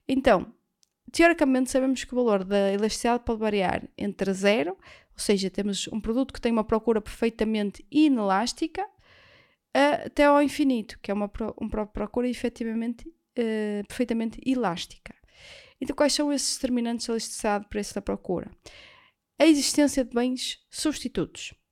Então, teoricamente, sabemos que o valor da elasticidade pode variar entre zero, ou seja, temos um produto que tem uma procura perfeitamente inelástica, até ao infinito, que é uma, uma procura efetivamente uh, perfeitamente elástica. Então, quais são esses determinantes de elasticidade de preço da procura? A existência de bens substitutos.